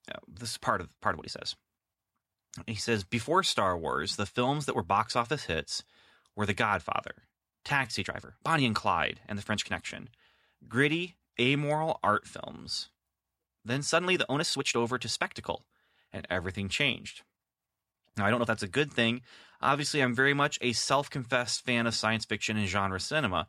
This is part of part of what he says. He says, "Before Star Wars, the films that were box office hits were The Godfather, Taxi Driver, Bonnie and Clyde, and The French Connection—gritty, amoral art films. Then suddenly, the onus switched over to spectacle, and everything changed." Now, I don't know if that's a good thing. Obviously, I'm very much a self-confessed fan of science fiction and genre cinema,